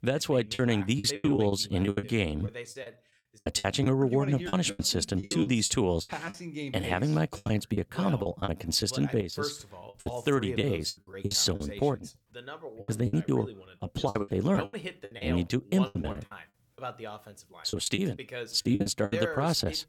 That's why turning these tools into a game, attaching a reward and a punishment system to these tools, and having my clients be accountable on a consistent basis for 30 days is so important because they need to apply what they learned they need to implement it so stephen stephen started the process